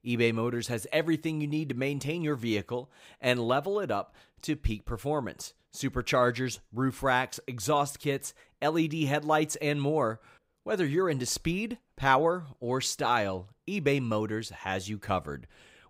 eBay Motors has everything you need to maintain your vehicle and level it up to peak performance. Superchargers, roof racks, exhaust kits, LED headlights, and more. Whether you're into speed, power, or style, eBay Motors has you covered.